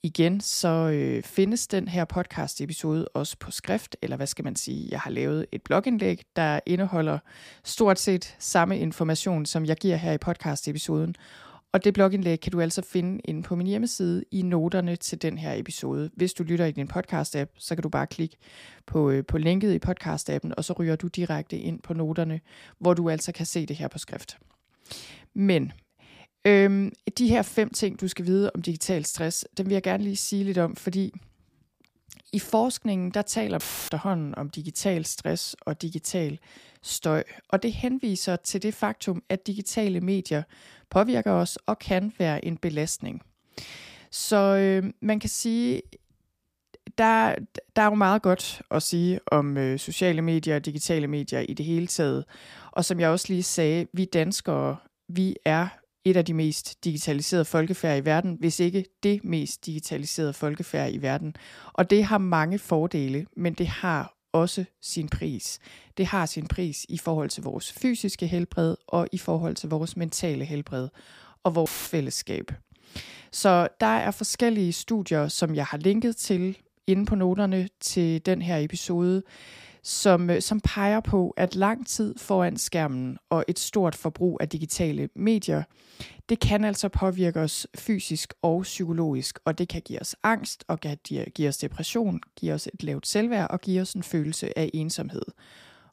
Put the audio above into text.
igen, så øh, findes den her podcast-episode også på skrift, eller hvad skal man sige. Jeg har lavet et blogindlæg, der indeholder stort set samme information, som jeg giver her i podcastepisoden, episoden og det blogindlæg kan du altså finde inde på min hjemmeside i noterne til den her episode. Hvis du lytter i din podcast-app, så kan du bare klikke på, på linket i podcast-appen, og så ryger du direkte ind på noterne, hvor du altså kan se det her på skrift. Men øh, de her fem ting, du skal vide om digital stress, den vil jeg gerne lige sige lidt om, fordi i forskningen, der taler efterhånden om digital stress og digital støj. Og det henviser til det faktum, at digitale medier påvirker os og kan være en belastning. Så øh, man kan sige, der, der er jo meget godt at sige om øh, sociale medier og digitale medier i det hele taget. Og som jeg også lige sagde, vi danskere, vi er et af de mest digitaliserede folkefærd i verden, hvis ikke det mest digitaliserede folkefærd i verden. Og det har mange fordele, men det har også sin pris. Det har sin pris i forhold til vores fysiske helbred og i forhold til vores mentale helbred og vores fællesskab. Så der er forskellige studier, som jeg har linket til inde på noterne til den her episode, som, som peger på, at lang tid foran skærmen og et stort forbrug af digitale medier, det kan altså påvirke os fysisk og psykologisk, og det kan give os angst og give os depression, give os et lavt selvværd og give os en følelse af ensomhed.